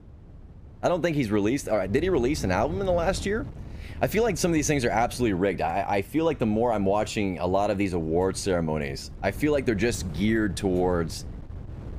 i don't think he's released all right did he release an album in the last year i feel like some of these things are absolutely rigged I, I feel like the more i'm watching a lot of these award ceremonies i feel like they're just geared towards